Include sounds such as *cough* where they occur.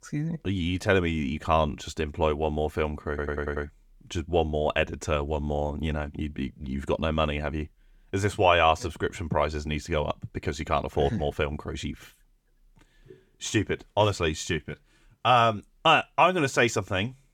me. You're telling me you can't just employ one more film crew, just one more editor, one more, you know, you'd be, you've got no money, have you? Is this why our subscription yeah. prices need to go up because you can't afford more *laughs* film crews? you stupid, honestly, stupid. Um, uh, I'm going to say something.